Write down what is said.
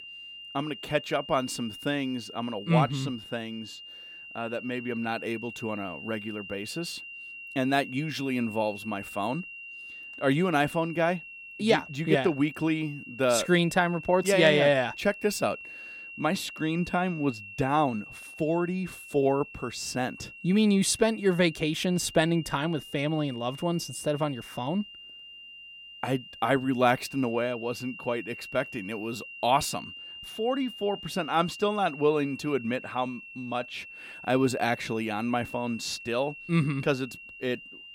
I'm gonna catch up on some things. I'm gonna watch mm-hmm. some things uh, that maybe I'm not able to on a regular basis, and that usually involves my phone. Are you an iPhone guy? Yeah. Do, do you get yeah. the weekly the screen time reports? Yeah yeah, yeah, yeah, yeah. Check this out. My screen time was down forty four percent. You mean you spent your vacation spending time with family and loved ones instead of on your phone? i I relaxed in a way I wasn't quite expecting it was awesome forty four percent I'm still not willing to admit how m- much I was actually on my phone still because mm-hmm.